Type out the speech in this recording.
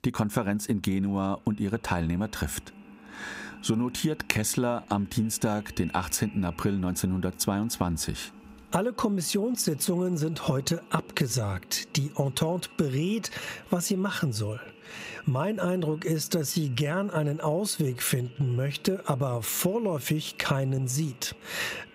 die Konferenz in Genua und ihre Teilnehmer trifft. So notiert Kessler am Dienstag, den 18. April 1922. Alle Kommissionssitzungen sind heute abgesagt. Die Entente berät, was sie machen soll. Mein Eindruck ist, dass sie gern einen Ausweg finden möchte, aber vorläufig keinen sieht.